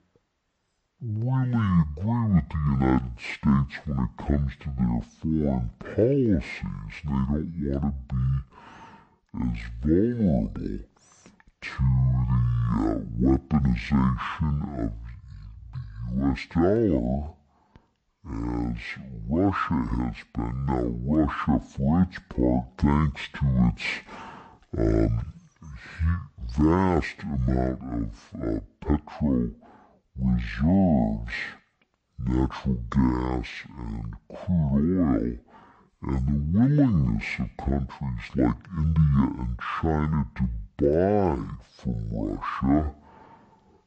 really agree with the United States when it comes to their foreign policies, and they don't want to be as vulnerable to the uh, weaponization of U- the US dollar as Russia has been. Now, Russia, for its part, thanks to its um, he- vast amount of uh, petro reserves, Natural gas and crude oil, and the willingness of countries like India and China to buy from Russia,